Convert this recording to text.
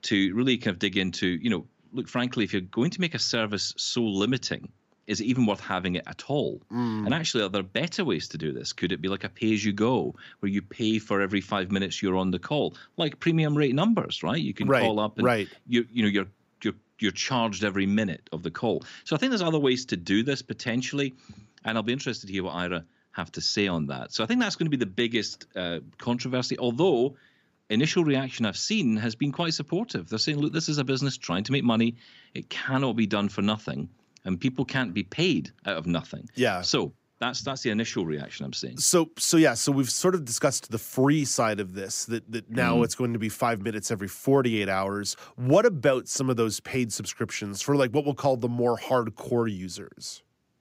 to really kind of dig into, you know, look. Frankly, if you're going to make a service so limiting is it even worth having it at all. Mm. And actually are there better ways to do this? Could it be like a pay as you go where you pay for every 5 minutes you're on the call? Like premium rate numbers, right? You can right, call up and right. you you know you're, you're you're charged every minute of the call. So I think there's other ways to do this potentially, and I'll be interested to hear what Ira have to say on that. So I think that's going to be the biggest uh, controversy. Although initial reaction I've seen has been quite supportive. They're saying look this is a business trying to make money. It cannot be done for nothing and people can't be paid out of nothing. Yeah. So that's that's the initial reaction I'm seeing. So so yeah, so we've sort of discussed the free side of this that that now mm. it's going to be 5 minutes every 48 hours. What about some of those paid subscriptions for like what we'll call the more hardcore users?